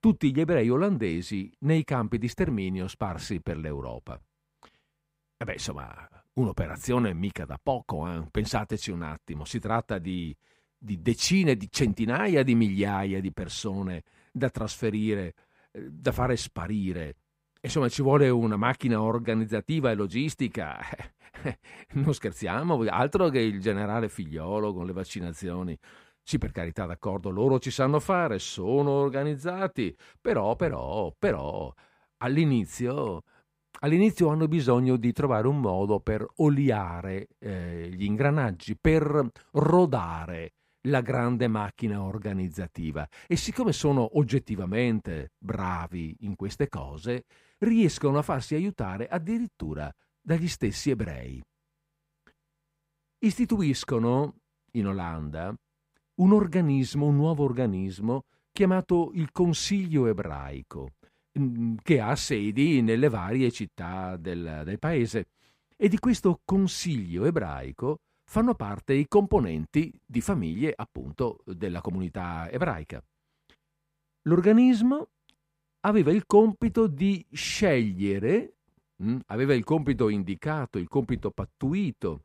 tutti gli ebrei olandesi nei campi di sterminio sparsi per l'Europa. Beh, insomma, un'operazione mica da poco. Eh? Pensateci un attimo: si tratta di, di decine, di centinaia di migliaia di persone da trasferire da fare sparire insomma ci vuole una macchina organizzativa e logistica non scherziamo altro che il generale figliolo con le vaccinazioni sì per carità d'accordo loro ci sanno fare sono organizzati però però, però all'inizio all'inizio hanno bisogno di trovare un modo per oliare eh, gli ingranaggi per rodare la grande macchina organizzativa e siccome sono oggettivamente bravi in queste cose riescono a farsi aiutare addirittura dagli stessi ebrei. Istituiscono in Olanda un organismo, un nuovo organismo chiamato il Consiglio ebraico che ha sedi nelle varie città del, del paese e di questo Consiglio ebraico fanno parte i componenti di famiglie appunto della comunità ebraica. L'organismo aveva il compito di scegliere, aveva il compito indicato, il compito pattuito,